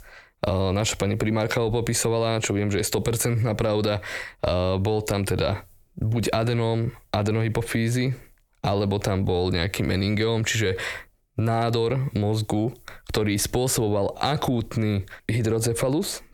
Naša pani primárka ho popisovala, čo viem, že je 100% pravda. Bol tam teda buď adenom, adenohypofýzy, alebo tam bol nejaký meningeom, čiže nádor mozgu ktorý spôsoboval akútny hydrocefalus,